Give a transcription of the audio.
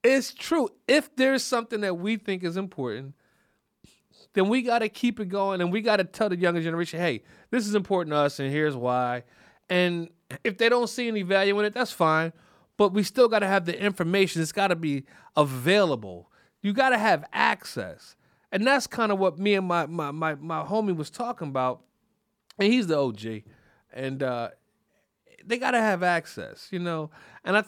It's true. If there's something that we think is important, then we gotta keep it going and we gotta tell the younger generation, hey, this is important to us and here's why. And if they don't see any value in it, that's fine. But we still gotta have the information. It's gotta be available. You gotta have access. And that's kind of what me and my, my my my homie was talking about, and he's the OG. And uh, they got to have access, you know. And I